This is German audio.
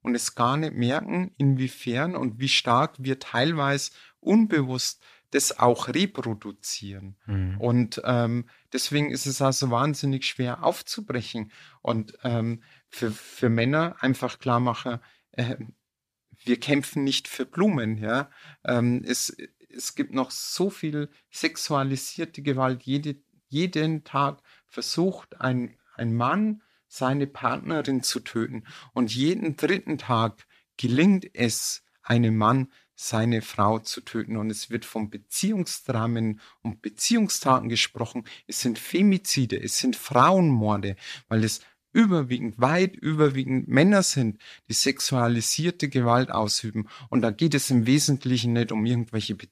und es gar nicht merken, inwiefern und wie stark wir teilweise unbewusst das auch reproduzieren. Mhm. Und ähm, deswegen ist es also wahnsinnig schwer aufzubrechen. Und ähm, für, für Männer einfach klarmache: äh, Wir kämpfen nicht für Blumen. Ja, ähm, es es gibt noch so viel sexualisierte Gewalt. Jede, jeden Tag versucht ein ein Mann seine Partnerin zu töten. Und jeden dritten Tag gelingt es, einem Mann seine Frau zu töten. Und es wird von Beziehungsdramen und Beziehungstaten gesprochen. Es sind Femizide, es sind Frauenmorde, weil es überwiegend, weit, überwiegend Männer sind, die sexualisierte Gewalt ausüben. Und da geht es im Wesentlichen nicht um irgendwelche